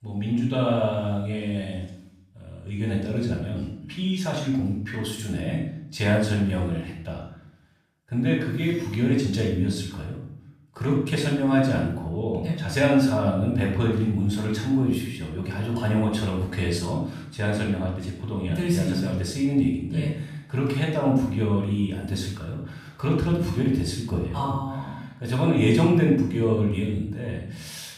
뭐민주당에 의견에 따르자면 피사실 공표 수준에 제한 설명을 했다. 근데 그게 부기열의 진짜 이유였을까요? 그렇게 설명하지 않고 네. 자세한 사항은 배포해드린 문서를 참고해 주십시오. 이게 아주 관용어처럼 국회에서 제안 설명할 때, 제포동의안 제안 설명할 때 쓰이는 얘기인데 예. 그렇게 했다면 부결이 안 됐을까요? 그렇더라도 부결이 됐을 거예요. 아. 그 그러니까 저거는 예정된 부결이었는데